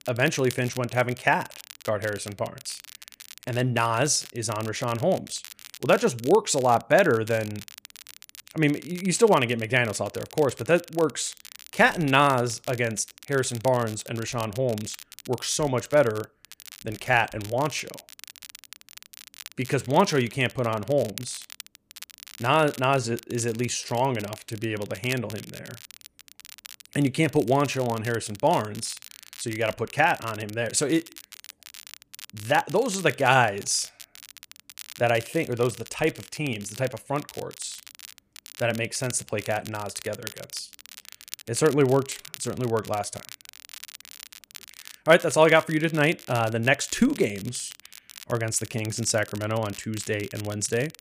eventually Finch went to having cat. Guard Harrison Barnes, and then Nas is on Rashawn Holmes. Well, that just works a lot better than. I mean, you still want to get McDaniel's out there, of course, but that works. Cat and Nas against Harrison Barnes and Rashawn Holmes works so much better than Cat and Wancho. Because Wancho, you can't put on Holmes. Nas Nas is at least strong enough to be able to handle him there, and you can't put Wancho on Harrison Barnes, so you got to put Cat on him there. So it. That, those are the guys that i think or those are the type of teams the type of front courts that it makes sense to play cat and oz together against it certainly worked certainly worked last time all right that's all i got for you tonight uh, the next two games are against the kings in sacramento on tuesday and wednesday